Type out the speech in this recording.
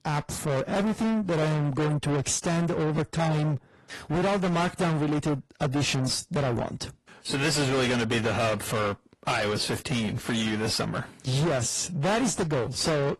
app for everything that i'm going to extend over time with all the markdown related additions that i want so this is really going to be the hub for I was 15 for you this summer? Yes, that is the goal. So